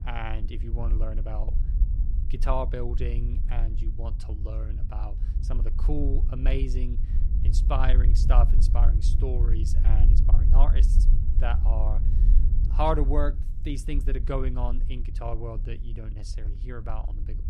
and if you want to learn about guitar building and you want to learn about some of the cool amazing inspiring stuff inspiring stories and inspiring artists that are hard at work these things that are going on in guitar world that you don't necessarily hear about on the big,